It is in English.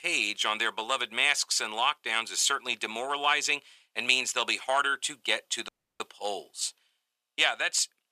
on their beloved masks and lockdowns is certainly demoralizing and means they'll be harder to get to the polls." Yeah, that's